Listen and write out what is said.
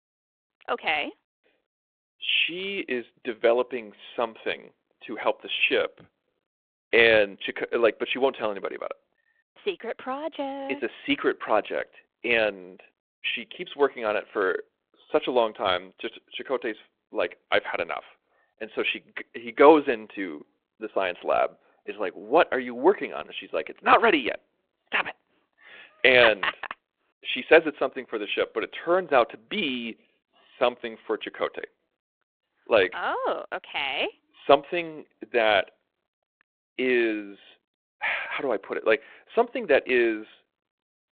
Okay. She is developing something to help the ship and Chico- like but she won't tell anybody about it secret project it's a secret project and she keeps working on it for such a long time just Ch- chicote's like i've had enough and so she g- he goes into the science lab is like what are you working on and she's like it's not ready yet stop it and she says it's something for the ship but it turns out to be something for chicote like oh okay something that is how do i put it like something that is